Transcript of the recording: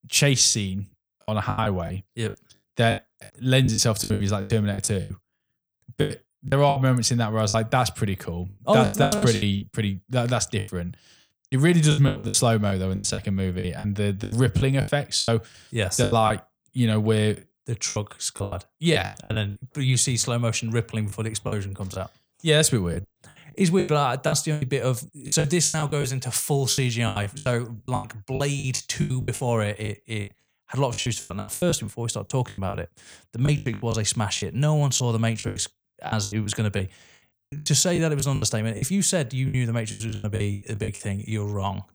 Chase scene on a highway. Yep. that lends itself to movies like Terminator 2. But there are moments in that where I was like, "That's pretty cool. Oh, that's nice. that's pretty pretty. That, that's different." It really does milk the slow mo though in the second movie and the, the rippling effect. So yes, they're like you know where the trucks collide. Yeah, and then you see slow motion rippling before the explosion comes out. Yeah, that's a bit weird. It's weird, but that's the only bit of. So, this now goes into full CGI. So, like Blade 2 before it, it, it had a lot of shoes to fill. Now, first, before we start talking about it, The Matrix was a smash hit. No one saw The Matrix as it was going to be. To say that it was an understatement, if you said you knew The Matrix was going to be a big thing, you're wrong